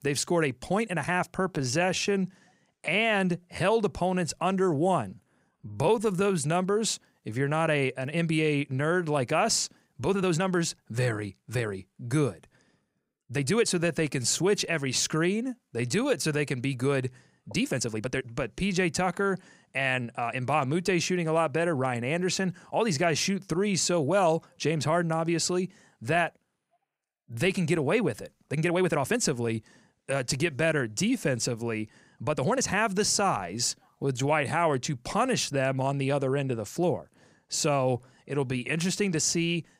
They've scored a point and a half per possession and held opponents under one. Both of those numbers. If you're not a, an NBA nerd like us, both of those numbers very very good. They do it so that they can switch every screen. They do it so they can be good defensively. But they but PJ Tucker and Emba uh, Mute shooting a lot better. Ryan Anderson, all these guys shoot threes so well. James Harden, obviously, that they can get away with it. They can get away with it offensively uh, to get better defensively. But the Hornets have the size with Dwight Howard to punish them on the other end of the floor. So it'll be interesting to see.